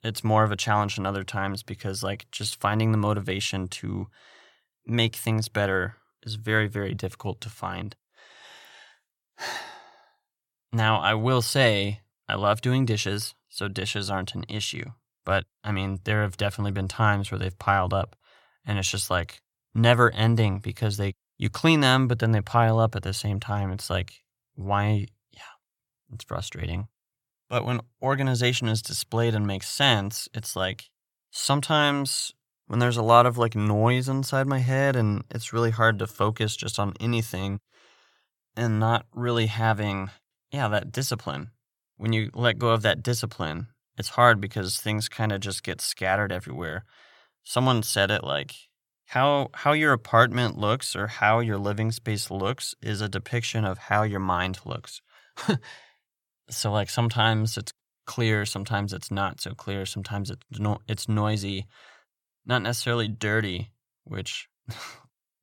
it's more of a challenge than other times because, like, just finding the motivation to make things better is very, very difficult to find. Now, I will say I love doing dishes, so dishes aren't an issue. But I mean, there have definitely been times where they've piled up and it's just like never ending because they. You clean them, but then they pile up at the same time. It's like, why? Yeah, it's frustrating. But when organization is displayed and makes sense, it's like sometimes when there's a lot of like noise inside my head and it's really hard to focus just on anything and not really having, yeah, that discipline. When you let go of that discipline, it's hard because things kind of just get scattered everywhere. Someone said it like, how how your apartment looks or how your living space looks is a depiction of how your mind looks so like sometimes it's clear sometimes it's not so clear sometimes it's no it's noisy not necessarily dirty which